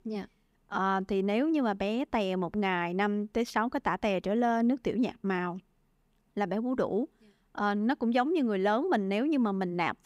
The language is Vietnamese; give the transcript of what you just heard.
yeah. À, thì nếu như mà bé tè một ngày năm tới sáu cái tả tè trở lên nước tiểu nhạt màu là bé bú đủ à, nó cũng giống như người lớn mình nếu như mà mình nạp